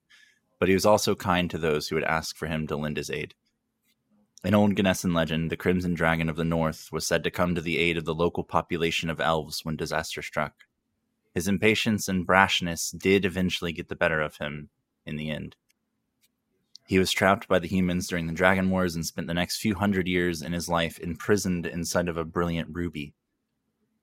But he was also kind to those who would ask for him to lend his aid. In old gnesen legend, the Crimson Dragon of the North was said to come to the aid of the local population of elves when disaster struck. His impatience and brashness did eventually get the better of him in the end. He was trapped by the humans during the Dragon Wars and spent the next few hundred years in his life imprisoned inside of a brilliant ruby.